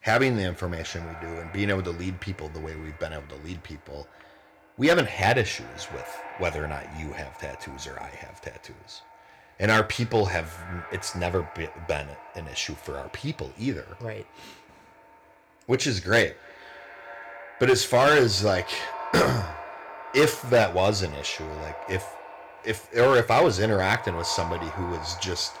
having the information we do and being able to lead people the way we've been able to lead people. We haven't had issues with whether or not you have tattoos or I have tattoos, and our people have. It's never been an issue for our people either, right? Which is great. But as far as like, if that was an issue, like if, if, or if I was interacting with somebody who was just